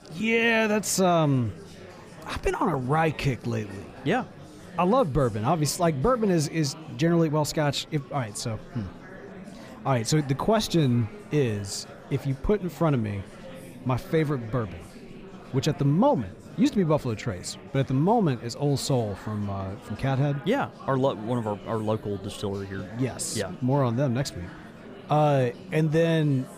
Yeah, that's um, I've been on a rye kick lately. Yeah, I love bourbon. Obviously, like bourbon is is generally well scotch. all right, so hmm. all right, so the question is, if you put in front of me my favorite bourbon, which at the moment. Used to be Buffalo Trace, but at the moment is Old Soul from uh, from Cathead. Yeah, our lo- one of our, our local distillery here. Yes. Yeah. More on them next week. Uh, and then